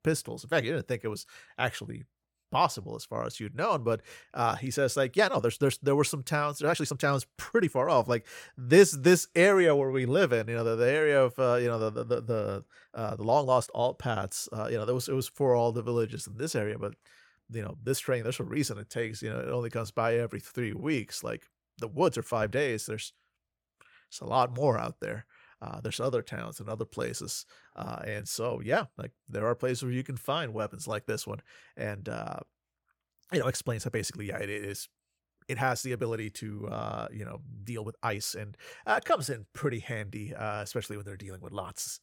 pistols. In fact, you didn't think it was actually possible as far as you'd known, but uh he says like yeah no there's there's there were some towns there's actually some towns pretty far off like this this area where we live in you know the, the area of uh, you know the the the, uh, the long lost alt paths uh you know there was it was for all the villages in this area but you know this train there's a reason it takes you know it only comes by every three weeks like the woods are five days there's it's a lot more out there. Uh, there's other towns and other places uh, and so yeah like there are places where you can find weapons like this one and uh, you know explains how basically yeah it is it has the ability to, uh, you know, deal with ice, and uh, comes in pretty handy, uh, especially when they're dealing with lots,